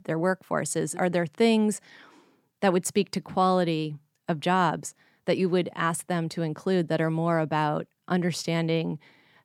their workforces are there things that would speak to quality of jobs that you would ask them to include that are more about understanding